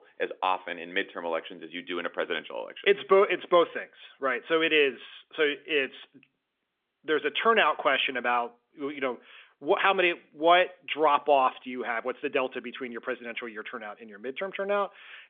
as often in midterm elections as you do in a presidential election it's both it's both things right so it is so it's there's a turnout question about you know, what, how many, what drop off do you have? What's the delta between your presidential year turnout and your midterm turnout?